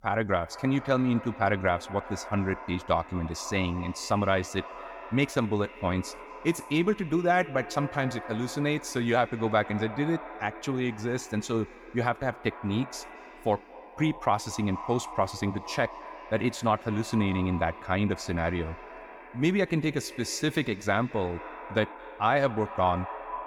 Can you tell me in two paragraphs what this 100 page document is saying and summarize it, make some bullet points? It's able to do that, but sometimes it hallucinates. So, you have to go back and say, did it actually exist? And so, you have to have techniques for pre processing and post processing to check that it's not hallucinating in that kind of scenario. Maybe I can take a specific example that I have worked on